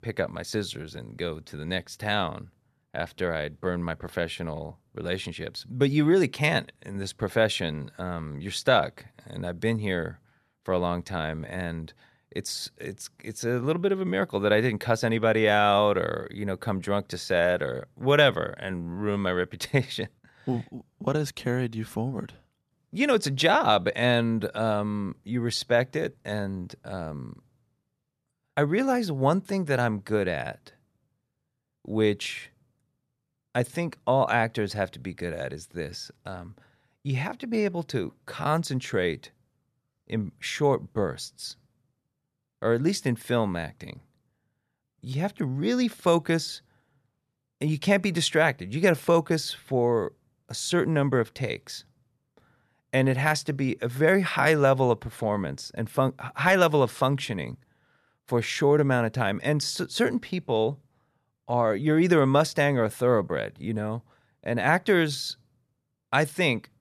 pick up my scissors and go to the next town after i'd burned my professional relationships but you really can't in this profession um, you're stuck and i've been here for a long time and it's it's it's a little bit of a miracle that i didn't cuss anybody out or you know come drunk to set or whatever and ruin my reputation well, what has carried you forward you know it's a job and um, you respect it and um, i realized one thing that i'm good at which i think all actors have to be good at is this um, you have to be able to concentrate in short bursts or at least in film acting you have to really focus and you can't be distracted you got to focus for a certain number of takes and it has to be a very high level of performance and fun- high level of functioning for a short amount of time and s- certain people are you're either a Mustang or a thoroughbred, you know? And actors, I think,